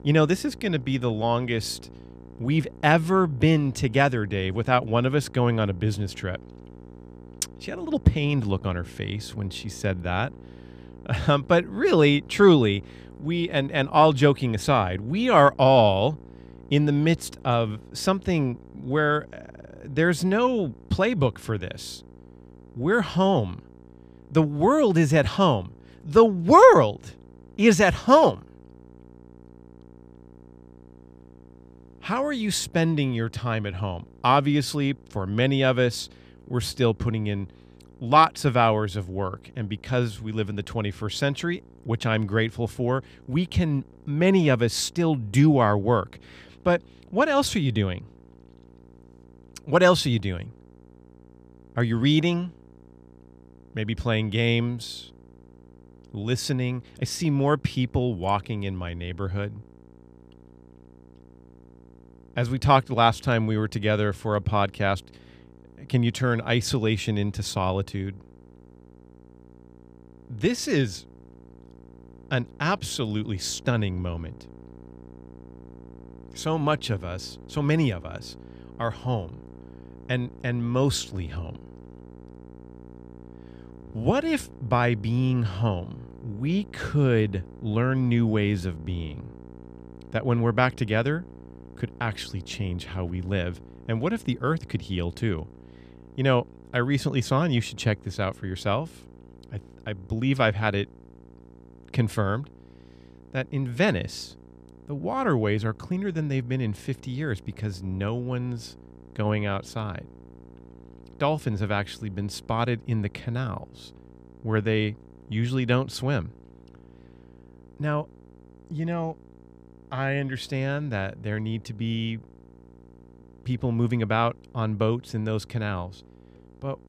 "You know, this is going to be the longest we've ever been together, Dave, without one of us going on a business trip." She had a little pained look on her face when she said that, um, but really, truly, we and and all joking aside, we are all in the midst of something where uh, there's no playbook for this. We're home. The world is at home. The world is at home. How are you spending your time at home? Obviously, for many of us, we're still putting in lots of hours of work. And because we live in the 21st century, which I'm grateful for, we can, many of us, still do our work. But what else are you doing? What else are you doing? Are you reading? maybe playing games listening i see more people walking in my neighborhood as we talked last time we were together for a podcast can you turn isolation into solitude this is an absolutely stunning moment so much of us so many of us are home and and mostly home what if by being home, we could learn new ways of being that when we're back together could actually change how we live? And what if the earth could heal too? You know, I recently saw, and you should check this out for yourself. I, I believe I've had it confirmed that in Venice, the waterways are cleaner than they've been in 50 years because no one's going outside. Dolphins have actually been spotted in the canals where they usually don't swim. Now, you know, I understand that there need to be people moving about on boats in those canals, but